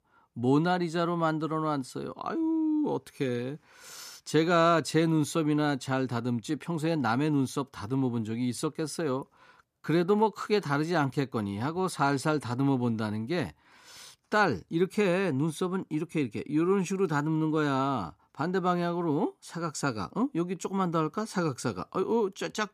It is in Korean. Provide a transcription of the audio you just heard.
모나리자로 만들어 놨어요. 아유, 어떻게 제가 제 눈썹이나 잘 다듬지 평소에 남의 눈썹 다듬어 본 적이 있었겠어요. 그래도 뭐 크게 다르지 않겠거니 하고 살살 다듬어 본다는 게, 딸, 이렇게 눈썹은 이렇게 이렇게, 이런 식으로 다듬는 거야. 반대 방향으로, 사각사각. 어? 여기 조금만 더 할까? 사각사각. 어, 어